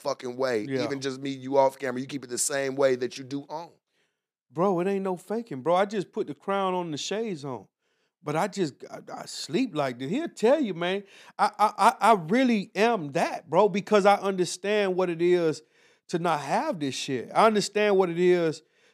way. Yeah. Even just me, you off camera, you keep it the same way that you do on. Bro, it ain't no faking, bro. I just put the crown on and the shades on. But I just I, I sleep like this. He'll tell you, man. I, I, I really am that, bro, because I understand what it is to not have this shit. I understand what it is